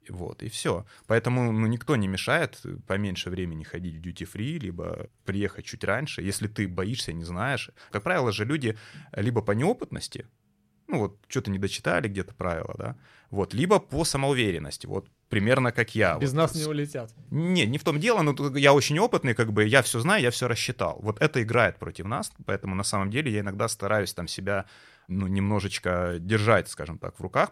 Вот, и все. Поэтому ну, никто не мешает поменьше времени ходить в Duty Free, либо приехать чуть раньше, если ты боишься, не знаешь. Как правило же люди либо по неопытности, ну вот что-то не дочитали где-то правила, да, вот, либо по самоуверенности, вот, примерно как я. Без вот, нас вот, не улетят. Не, не в том дело, но я очень опытный, как бы, я все знаю, я все рассчитал. Вот это играет против нас, поэтому на самом деле я иногда стараюсь там себя ну, немножечко держать, скажем так, в руках,